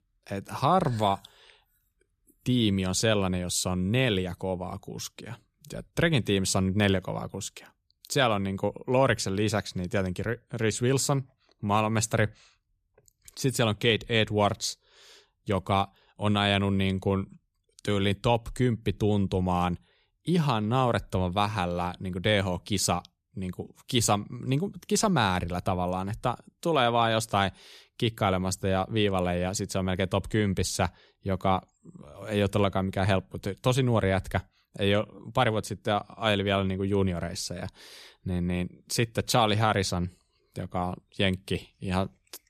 Et harva tiimi on sellainen, jossa on neljä kovaa kuskia. Ja Trekin tiimissä on nyt neljä kovaa kuskia. Siellä on niinku lisäksi niin tietenkin Rhys Wilson, maailmanmestari. Sitten siellä on Kate Edwards, joka on ajanut niin kuin top 10 tuntumaan ihan naurettoman vähällä niin DH-kisa niinku kisa, niin kisamäärillä tavallaan, että tulee vaan jostain kikkailemasta ja viivalle ja sitten se on melkein top 10, joka ei ole mikä mikään helppo. Tosi nuori jätkä, ei ole, pari vuotta sitten ajeli vielä niin kuin junioreissa, ja, niin, niin sitten Charlie Harrison, joka on Jenkki ihan